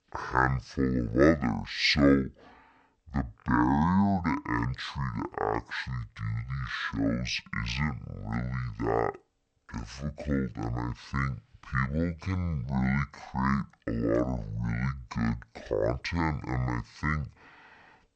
a handful of others so the barrier to entry to actually do these shows isn't really that difficult and i think people can really create a lot of really good content and i think